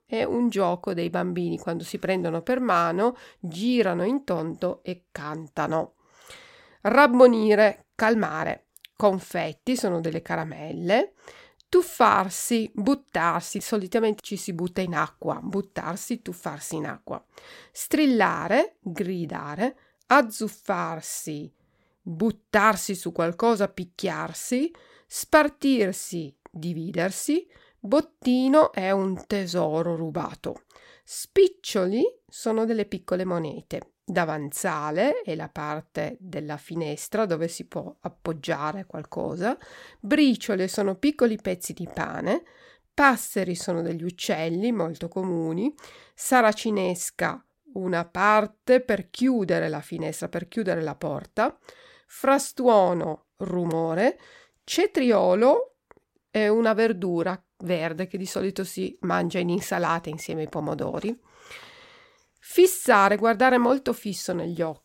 è un gioco dei bambini quando si prendono per mano girano in tondo e cantano rabbonire calmare confetti sono delle caramelle tuffarsi buttarsi solitamente ci si butta in acqua buttarsi tuffarsi in acqua strillare gridare azzuffarsi Buttarsi su qualcosa, picchiarsi, spartirsi, dividersi, bottino è un tesoro rubato, spiccioli sono delle piccole monete, davanzale è la parte della finestra dove si può appoggiare qualcosa, briciole sono piccoli pezzi di pane, passeri sono degli uccelli molto comuni, saracinesca una parte per chiudere la finestra, per chiudere la porta, Frastuono, rumore, cetriolo è una verdura verde che di solito si mangia in insalate insieme ai pomodori, fissare, guardare molto fisso negli